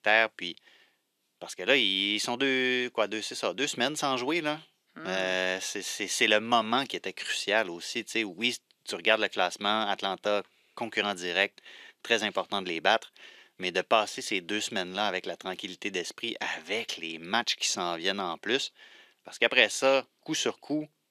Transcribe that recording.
Puis... Parce que là, ils sont deux quoi, deux, c'est ça, deux semaines sans jouer, là? Mm. Euh, c'est, c'est, c'est le moment qui était crucial aussi. T'sais. Oui, tu regardes le classement, Atlanta, concurrent direct, très important de les battre. Mais de passer ces deux semaines-là avec la tranquillité d'esprit, avec les matchs qui s'en viennent en plus. Parce qu'après ça, coup sur coup,